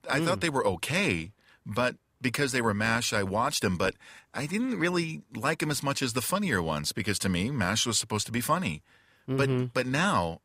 I mm. thought they were okay, but because they were M.A.S.H., I watched them. But I didn't really like them as much as the funnier ones because, to me, M.A.S.H. was supposed to be funny. Mm-hmm. But, but now,